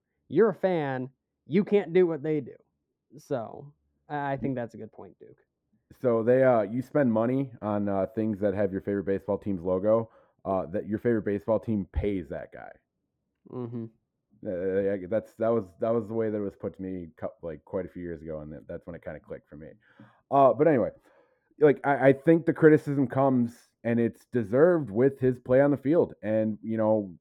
You're a fan. You can't do what they do. So I think that's a good point, Duke. So they, uh, you spend money on uh, things that have your favorite baseball team's logo. Uh, that your favorite baseball team pays that guy. Mm-hmm. Uh, that's that was that was the way that it was put to me, co- like quite a few years ago, and that's when it kind of clicked for me. Uh, but anyway, like I, I think the criticism comes, and it's deserved with his play on the field, and you know